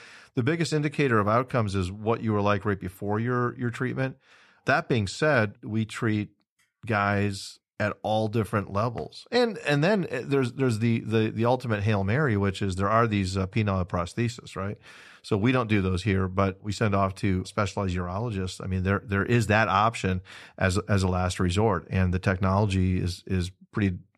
the biggest indicator of outcomes is what you were like right before your, your treatment. That being said, we treat guys at all different levels. And and then there's there's the the, the ultimate Hail Mary which is there are these uh, penile prosthesis, right? So we don't do those here but we send off to specialized urologists. I mean there there is that option as, as a last resort and the technology is is pretty